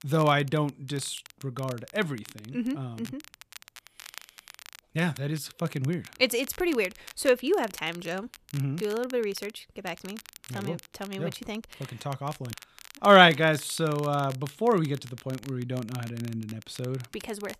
though I don't disregard everything. Mm-hmm, um, mm-hmm. Yeah, that is fucking weird. It's it's pretty weird. So if you have time, Joe, mm-hmm. do a little bit of research, get back to me, tell yeah, me, tell me yeah, what you think. Fucking talk offline. All right, guys. So uh, before we get to the point where we don't know how to end an episode, because we're